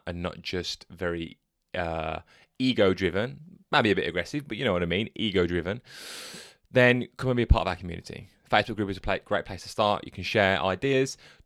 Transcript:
and not just very uh, ego-driven. I'd be a bit aggressive but you know what i mean ego driven then come and be a part of our community facebook group is a great place to start you can share ideas